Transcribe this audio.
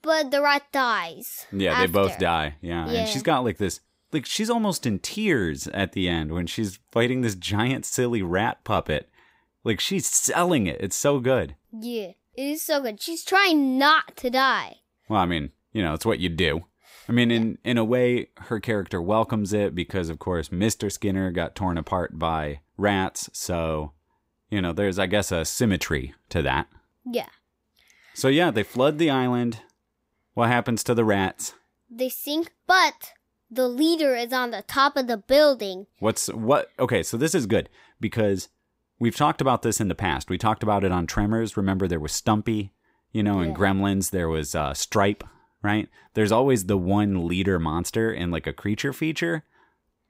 but the rat dies. Yeah, after. they both die. Yeah. yeah. And she's got like this like she's almost in tears at the end when she's fighting this giant silly rat puppet. Like she's selling it. It's so good. Yeah, it is so good. She's trying not to die. Well, I mean, you know, it's what you do. I mean, in, in a way, her character welcomes it because, of course, Mr. Skinner got torn apart by rats. So, you know, there's, I guess, a symmetry to that. Yeah. So, yeah, they flood the island. What happens to the rats? They sink, but the leader is on the top of the building. What's what? Okay, so this is good because we've talked about this in the past. We talked about it on Tremors. Remember, there was Stumpy, you know, in yeah. Gremlins, there was uh, Stripe. Right, there's always the one leader monster in, like a creature feature,